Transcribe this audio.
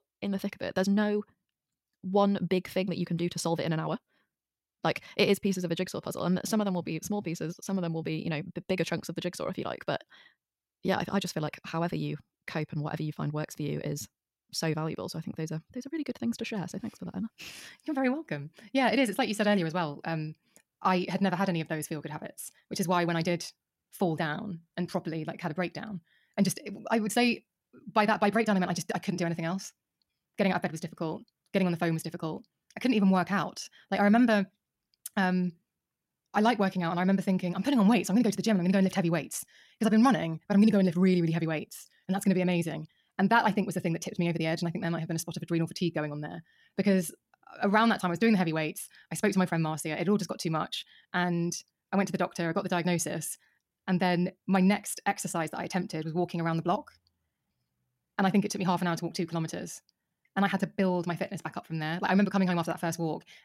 in the thick of it, there's no one big thing that you can do to solve it in an hour like it is pieces of a jigsaw puzzle and some of them will be small pieces some of them will be you know b- bigger chunks of the jigsaw if you like but yeah, I, th- I just feel like however you cope and whatever you find works for you is so valuable so i think those are those are really good things to share so thanks for that emma you're very welcome yeah it is it's like you said earlier as well um i had never had any of those feel good habits which is why when i did fall down and properly like had a breakdown and just it, i would say by that by breakdown i meant i just i couldn't do anything else getting out of bed was difficult getting on the phone was difficult i couldn't even work out like i remember um, i like working out and i remember thinking i'm putting on weight so i'm going to go to the gym and i'm going to go and lift heavy weights because i've been running but i'm going to go and lift really really heavy weights and that's going to be amazing and that i think was the thing that tipped me over the edge and i think there might have been a spot of adrenal fatigue going on there because around that time i was doing the heavy weights i spoke to my friend marcia it all just got too much and i went to the doctor i got the diagnosis and then my next exercise that I attempted was walking around the block. And I think it took me half an hour to walk two kilometers. And I had to build my fitness back up from there. Like I remember coming home after that first walk